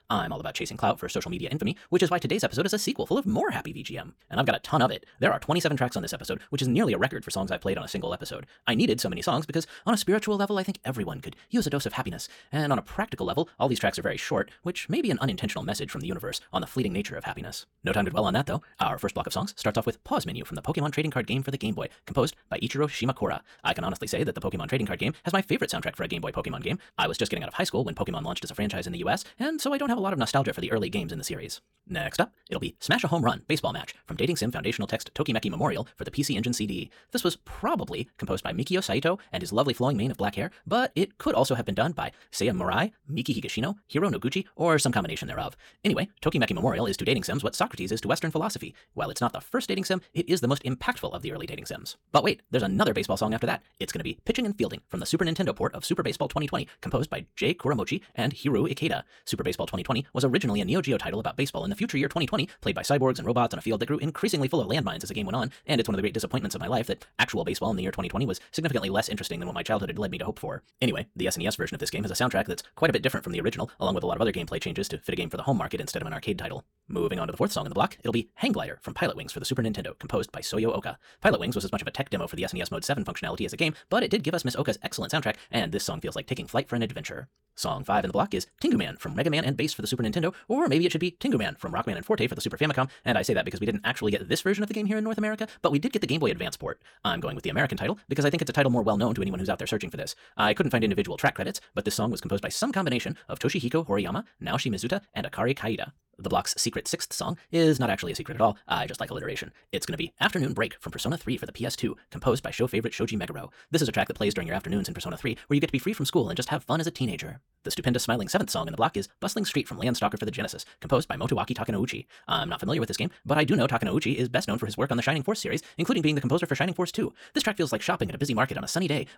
I'm all about chasing clout for social media infamy, which is why today's episode is a sequel full of more happy VGM. And I've got a ton of it. There are 27 tracks on this episode, which is nearly a record for songs I've played on a single episode. I needed so many songs because, on a spiritual level, I think everyone could use a dose of happiness. And on a practical level, all these tracks are very short, which may be an unintentional message from the universe on the fleeting nature of happiness. No time to dwell on that, though. Our first block of songs starts off with Pause Menu from the Pokemon Trading Card Game for the Game Boy, composed by Ichiro Shimakura. I can honestly say that the Pokemon Trading Card Game has my favorite soundtrack for a Game Boy Pokemon game. I was just getting out of high school when Pokemon launched as a franchise in the US, and so I don't have a lot of nostalgia for the early games in the series. Next up! It'll be Smash a Home Run Baseball Match from Dating Sim Foundational Text Tokimeki Memorial for the PC Engine CD. This was probably composed by Mikio Saito and his lovely flowing mane of black hair, but it could also have been done by Seiya Murai, Miki Higashino, Hiro Noguchi, or some combination thereof. Anyway, Tokimeki Memorial is to dating sims what Socrates is to Western philosophy. While it's not the first dating sim, it is the most impactful of the early dating sims. But wait, there's another baseball song after that. It's gonna be Pitching and Fielding from the super nintendo port of super baseball 2020 composed by jay kuramochi and hiro ikeda super baseball 2020 was originally a neo-geo title about baseball in the future year 2020 played by cyborgs and robots on a field that grew increasingly full of landmines as the game went on and it's one of the great disappointments of my life that actual baseball in the year 2020 was significantly less interesting than what my childhood had led me to hope for anyway the snes version of this game has a soundtrack that's quite a bit different from the original along with a lot of other gameplay changes to fit a game for the home market instead of an arcade title. Moving on to the fourth song in the block, it'll be Hang Glider from Pilot Wings for the Super Nintendo, composed by Soyo Oka. Pilot Wings was as much of a tech demo for the SNES Mode 7 functionality as a game, but it did give us Miss Oka's excellent soundtrack, and this song feels like taking flight for an adventure. Song five in the block is. Tingu Man from Mega Man and Bass for the Super Nintendo, or maybe it should be Tingu Man from Rockman and Forte for the Super Famicom, and I say that because we didn't actually get this version of the game here in North America, but we did get the Game Boy Advance port. I'm going with the American title, because I think it's a title more well known to anyone who's out there searching for this. I couldn't find individual track credits, but this song was composed by some combination of Toshihiko Horiyama, Naoshi Mizuta, and Akari Kaida the block's secret sixth song is not actually a secret at all i just like alliteration it's gonna be afternoon break from persona 3 for the ps2 composed by show favorite shoji meguro this is a track that plays during your afternoons in persona 3 where you get to be free from school and just have fun as a teenager the stupendous smiling seventh song in the block is Bustling Street from Landstalker for the Genesis, composed by Motowaki Takanouchi. I'm not familiar with this game, but I do know Takanouchi is best known for his work on the Shining Force series, including being the composer for Shining Force 2. This track feels like shopping at a busy market on a sunny day